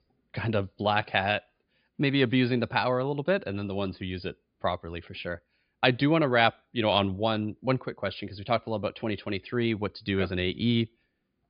kind of black hat maybe abusing the power a little bit and then the ones who use it properly for sure i do want to wrap you know on one one quick question because we talked a lot about 2023 what to do yep. as an ae